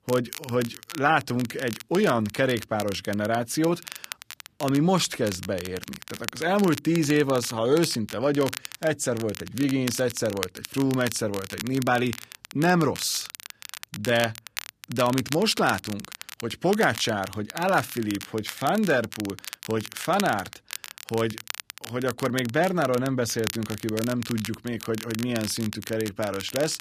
hogy, hogy látunk egy olyan kerékpáros generációt, ami most kezd beérni. Tehát az elmúlt tíz év az, ha őszinte vagyok, egyszer volt egy Wiggins, egyszer volt egy Froome, egyszer volt egy Nibali, nem rossz. De de amit most látunk, hogy Pogácsár, hogy Alá Filip, hogy Fanderpool, hogy Fanárt, hogy, hogy akkor még Bernáról nem beszéltünk, akiből nem tudjuk még, hogy, hogy milyen szintű kerékpáros lesz,